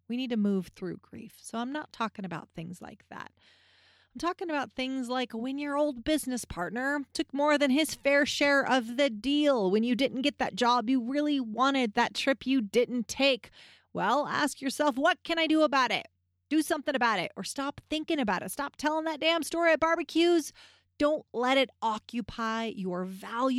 We need to move through grief. So I'm not talking about things like that. I'm talking about things like when your old business partner took more than his fair share of the deal, when you didn't get that job you really wanted, that trip you didn't take. Well, ask yourself, what can I do about it? Do something about it or stop thinking about it. Stop telling that damn story at barbecues. Don't let it occupy your